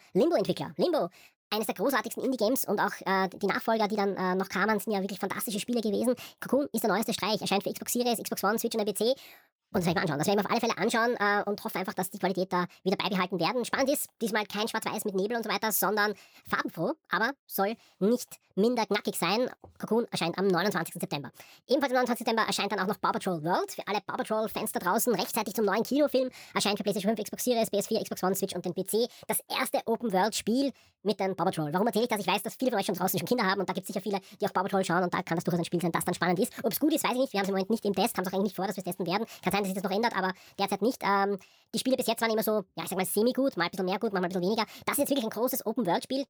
Limbo-Entwickler. Limbo, eines der großartigsten Indie-Games. Und auch äh, die Nachfolger, die dann äh, noch kamen, sind ja wirklich fantastische Spiele gewesen. Cocoon ist der neueste Streich. Erscheint für Xbox Series, Xbox One, Switch und PC. Und das werde ich mal anschauen. Das werde ich mir auf alle Fälle anschauen äh, und hoffe einfach, dass die Qualität da wieder beibehalten werden. Spannend ist, diesmal kein Schwarz-Weiß mit Nebel und so weiter, sondern farbenfroh, aber soll nicht. Minder knackig sein. Cocoon erscheint am 29. September. Ebenfalls am 29. September erscheint dann auch noch Bow patrol World. Für alle Barbatrol-Fans da draußen rechtzeitig zum neuen Kinofilm erscheint für PlayStation 5, Xbox Series, PS4, Xbox One, Switch und den PC das erste Open-World-Spiel mit den Paw troll warum erzähle ich das ich weiß dass viele von euch schon draußen schon kinder haben und da gibt es sicher viele die auch Paw troll schauen und da kann das durchaus ein spiel sein das dann spannend ist ob es gut ist weiß ich nicht wir haben es im moment nicht im test haben es auch eigentlich nicht vor dass wir es testen werden kann sein dass sich das noch ändert aber derzeit nicht ähm die Spiele bis jetzt waren immer so, ja, ich sag mal semi gut, mal ein bisschen mehr gut, mal ein bisschen weniger. Das ist jetzt wirklich ein großes Open World Spiel.